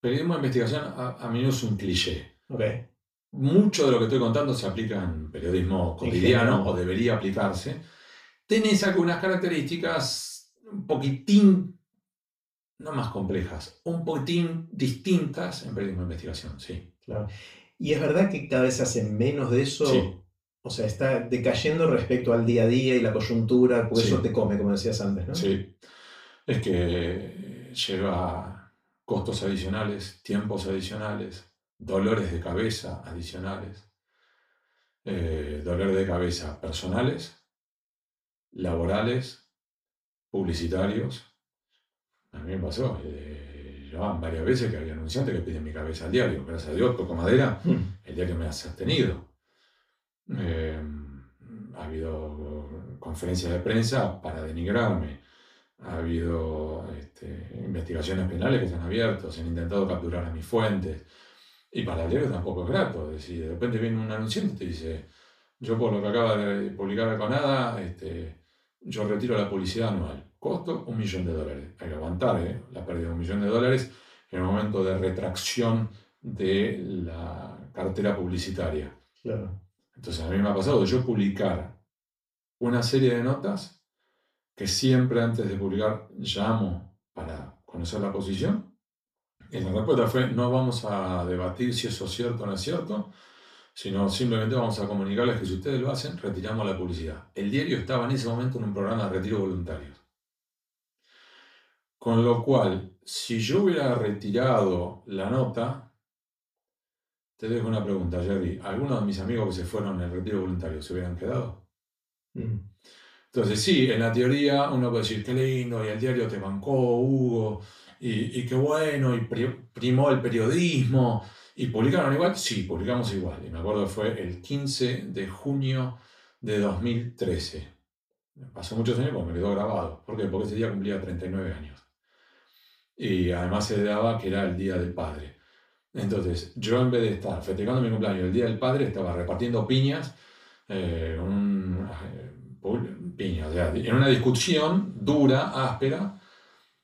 periodismo de investigación a, a menudo es un cliché. Ok. Mucho de lo que estoy contando se aplica en periodismo cotidiano en o debería aplicarse. Tienes algunas características un poquitín, no más complejas, un poquitín distintas en periodismo de investigación, sí. Claro. Y es verdad que cada vez se hace menos de eso. Sí. O sea, está decayendo respecto al día a día y la coyuntura, porque sí. eso te come, como decías antes, ¿no? Sí, es que lleva costos adicionales, tiempos adicionales, dolores de cabeza adicionales, eh, dolores de cabeza personales, laborales, publicitarios. A mí me pasó, llevaban eh, varias veces que había anunciantes que piden mi cabeza al diario. Gracias a Dios, poco madera, el diario me ha sostenido. Eh, ha habido conferencias de prensa para denigrarme, ha habido este, investigaciones penales que se han abierto, se han intentado capturar a mis fuentes. Y para el diario tampoco es grato. decir De repente viene un anunciante y te dice: Yo, por lo que acaba de publicar Alconada, este, yo retiro la publicidad anual. Costo un millón de dólares. Hay que aguantar ¿eh? la pérdida de un millón de dólares en el momento de retracción de la cartera publicitaria. Claro. Entonces, a mí me ha pasado yo publicar una serie de notas que siempre antes de publicar llamo para conocer la posición. Y la respuesta fue, no vamos a debatir si eso es cierto o no es cierto, sino simplemente vamos a comunicarles que si ustedes lo hacen, retiramos la publicidad. El diario estaba en ese momento en un programa de retiro voluntario. Con lo cual, si yo hubiera retirado la nota, te dejo una pregunta, Jerry, ¿algunos de mis amigos que se fueron en el retiro voluntario se hubieran quedado? Mm. Entonces, sí, en la teoría uno puede decir, qué lindo, y el diario te bancó, Hugo, y, y qué bueno, y pri- primó el periodismo, y publicaron igual. Sí, publicamos igual. Y me acuerdo que fue el 15 de junio de 2013. Pasó muchos años porque me quedó grabado. ¿Por qué? Porque ese día cumplía 39 años. Y además se daba que era el Día del Padre. Entonces, yo en vez de estar festejando mi cumpleaños el Día del Padre, estaba repartiendo piñas. Eh, un, un, un, un, un piño, o sea, en una discusión dura áspera